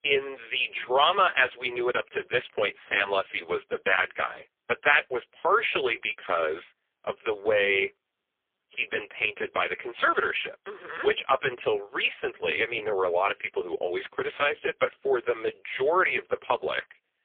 In the drama as we knew it up to this point, Sam Lutfi was the bad guy, but that was partially because of the way. He'd been painted by the conservatorship, mm-hmm. which up until recently, I mean, there were a lot of people who always criticized it. But for the majority of the public,